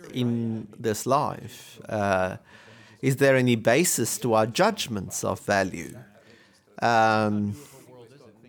in this life? Uh, is there any basis to our judgments of value? Um,